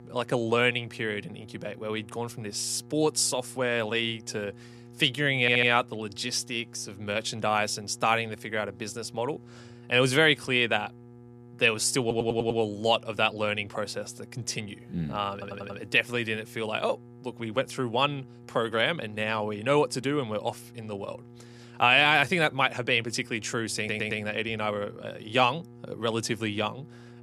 like a learning period in Incubate where we'd gone from this sports software league to figuring out the logistics of merchandise and starting to figure out a business model. and it was very clear that there was still a lot of that learning process to continue. Mm. Um, it definitely didn't feel like oh look, we went through one program and now we know what to do and we're off in the world. Uh, I think that might have been particularly true, seeing that Eddie and I were uh, young, uh, relatively young,